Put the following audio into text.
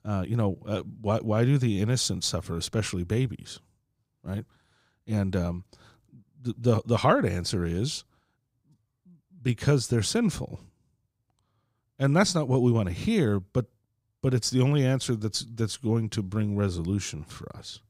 Uh, you know, uh, why why do the innocent suffer, especially babies, right? And um, th- the the hard answer is. Because they're sinful, and that's not what we want to hear. But, but it's the only answer that's that's going to bring resolution for us.